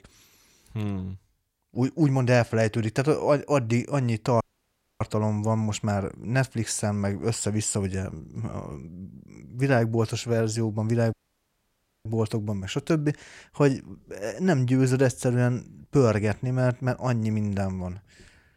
Hmm. Úgy, úgymond elfelejtődik. Tehát addig annyi tartalom van most már Netflixen, meg össze-vissza, ugye világboltos verzióban, világboltokban, meg stb., hogy nem győzöd egyszerűen pörgetni, mert, mert annyi minden van.